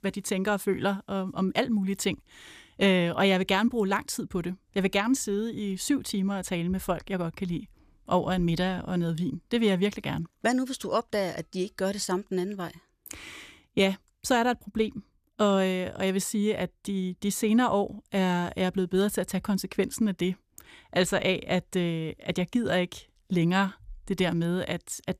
hvad de tænker og føler, og, om alt muligt ting. Øh, og jeg vil gerne bruge lang tid på det. Jeg vil gerne sidde i syv timer og tale med folk, jeg godt kan lide, over en middag og noget vin. Det vil jeg virkelig gerne. Hvad nu hvis du opdager, at de ikke gør det samme den anden vej? Ja, så er der et problem. Og, øh, og jeg vil sige, at de, de senere år er jeg blevet bedre til at tage konsekvensen af det. Altså af, at, øh, at jeg gider ikke længere det der med, at, at